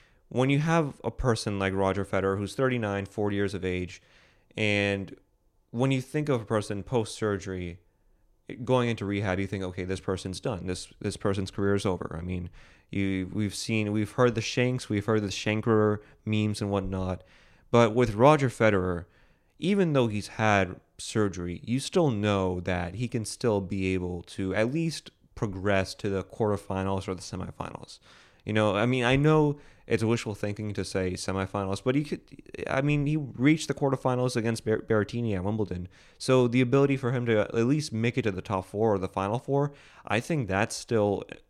when you have a person like Roger Federer who's 39, 40 years of age, and when you think of a person post surgery, Going into rehab, you think, okay, this person's done. This this person's career is over. I mean, you we've seen, we've heard the shanks, we've heard the Shanker memes and whatnot. But with Roger Federer, even though he's had surgery, you still know that he can still be able to at least progress to the quarterfinals or the semifinals. You know, I mean, I know it's wishful thinking to say semifinals, but he could. I mean, he reached the quarterfinals against Ber- Berrettini at Wimbledon. So the ability for him to at least make it to the top four or the final four, I think that's still